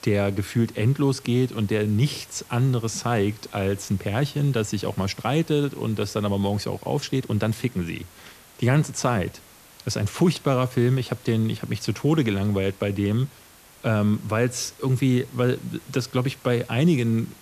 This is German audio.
der gefühlt endlos geht und der nichts anderes zeigt als ein Pärchen, das sich auch mal streitet und das dann aber morgens auch aufsteht und dann ficken sie. Die ganze Zeit. Das ist ein furchtbarer Film. Ich habe hab mich zu Tode gelangweilt bei dem. Ähm, weil es irgendwie, weil das, glaube ich, bei einigen